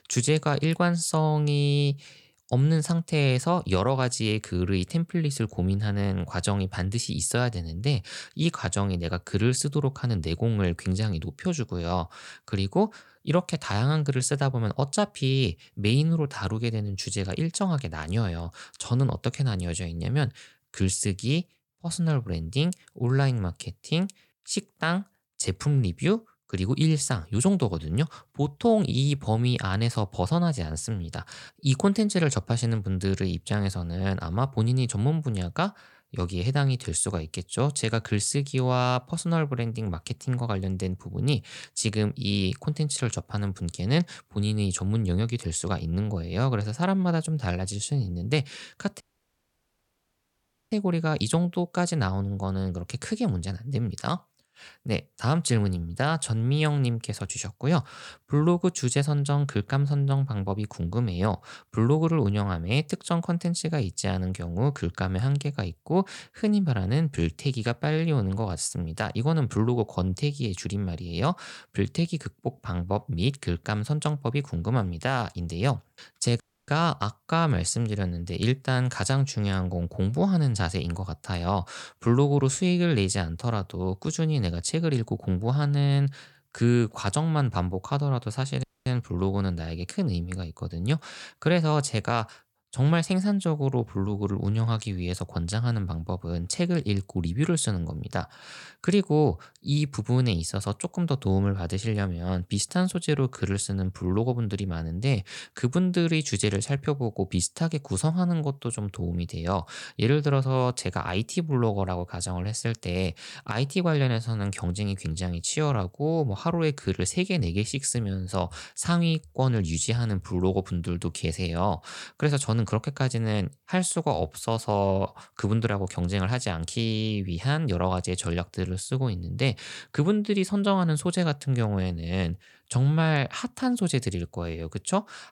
주제가 일관성이 없는 상태에서 여러 가지의 글의 템플릿을 고민하는 과정이 반드시 있어야 되는데 이 과정이 내가 글을 쓰도록 하는 내공을 굉장히 높여주고요. 그리고 이렇게 다양한 글을 쓰다 보면 어차피 메인으로 다루게 되는 주제가 일정하게 나뉘어요. 저는 어떻게 나뉘어져 있냐면 글쓰기, 퍼스널 브랜딩, 온라인 마케팅, 식당, 제품 리뷰, 그리고 일상 이 정도거든요. 보통 이 범위 안에서 벗어나지 않습니다. 이 콘텐츠를 접하시는 분들의 입장에서는 아마 본인이 전문 분야가 여기에 해당이 될 수가 있겠죠. 제가 글쓰기와 퍼스널 브랜딩 마케팅과 관련된 부분이 지금 이 콘텐츠를 접하는 분께는 본인이 전문 영역이 될 수가 있는 거예요. 그래서 사람마다 좀 달라질 수는 있는데 카테고리가 이 정도까지 나오는 거는 그렇게 크게 문제는 안 됩니다. 네 다음 질문입니다. 전미영 님께서 주셨고요. 블로그 주제 선정, 글감 선정 방법이 궁금해요. 블로그를 운영함에 특정 컨텐츠가 있지 않은 경우 글감의 한계가 있고 흔히 말하는 불태기가 빨리 오는 것 같습니다. 이거는 블로그 권태기의 줄임말이에요. 불태기 극복 방법 및 글감 선정법이 궁금합니다. 인데요. 제가 아까 말씀드렸는데 일단 가장 중요한 건 공부하는 자세인 것 같아요. 블로그로 수익을 내지 않더라도 꾸준히 내가 책을 읽고 공부하는 그 과정만 반복하더라도 사실은 블로그는 나에게 큰 의미가 있거든요. 그래서 제가 정말 생산적으로 블로그를 운영하기 위해서 권장하는 방법은 책을 읽고 리뷰를 쓰는 겁니다. 그리고 이 부분에 있어서 조금 더 도움을 받으시려면 비슷한 소재로 글을 쓰는 블로거분들이 많은데 그분들의 주제를 살펴보고 비슷하게 구성하는 것도 좀 도움이 돼요. 예를 들어서 제가 IT 블로거라고 가정을 했을 때 IT 관련해서는 경쟁이 굉장히 치열하고 뭐 하루에 글을 3개, 4개씩 쓰면서 상위권을 유지하는 블로거분들도 계세요. 그래서 저는 그렇게까지는 할 수가 없어서 그분들하고 경쟁을 하지 않기 위한 여러 가지의 전략들을 쓰고 있는데 그분들이 선정하는 소재 같은 경우에는 정말 핫한 소재들일 거예요, 그렇죠?